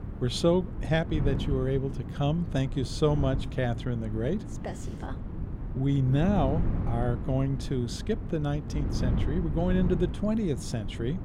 We're so happy that you were able to come. Thank you so much, Catherine the Great. We now are going to skip the 19th century. We're going into the 20th century